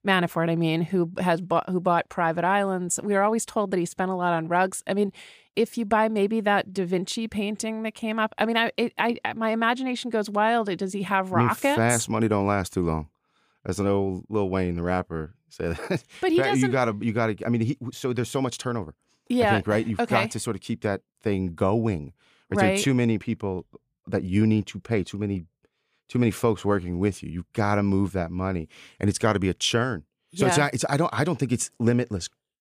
Manafort, I mean, who has bought? Who bought private islands? We were always told that he spent a lot on rugs. I mean, if you buy maybe that Da Vinci painting that came up. I mean, I, it, I, my imagination goes wild. It, does he have I mean, rockets? Fast money don't last too long, as an old little Wayne, the rapper, say. but he doesn't. You gotta. You gotta. I mean, he, so there's so much turnover. Yeah, I think, right? You've okay. got to sort of keep that thing going. Right? Right. There are too many people that you need to pay, too many too many folks working with you. You've got to move that money and it's got to be a churn. Yeah. So it's, not, it's I don't I don't think it's limitless